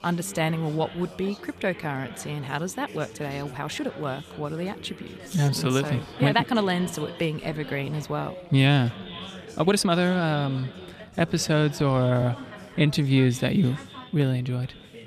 understanding well what would be cryptocurrency and how does that work today or how should it work what are the attributes absolutely so, yeah when, that kind of lends to it being evergreen as well yeah uh, what are some other um, episodes or interviews that you really enjoyed